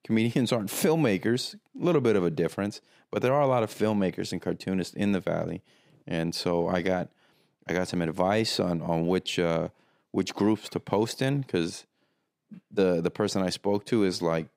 comedians aren't filmmakers. A little bit of a difference, but there are a lot of filmmakers and cartoonists in the Valley. And so I got. I got some advice on, on which uh, which groups to post in because the the person I spoke to is like